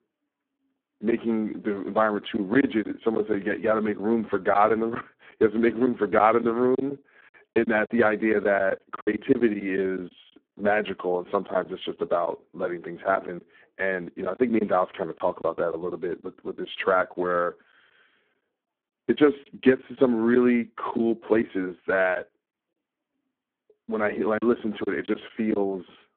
Making the environment too rigid. Someone said you got, you got to make room for God in the room. You have to make room for God in the room. In that, the idea that creativity is magical, and sometimes it's just about letting things happen. And you know, I think me and Dallas kind of talk about that a little bit with with this track, where it just gets to some really cool places that when I when I listen to it, it just feels.